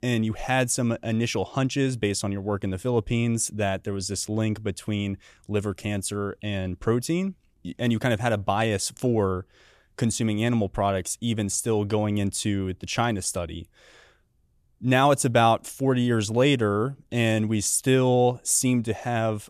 And you had some initial hunches based on your work in the Philippines that there was this link between liver cancer and protein. And you kind of had a bias for consuming animal products, even still going into the China study. Now it's about 40 years later, and we still seem to have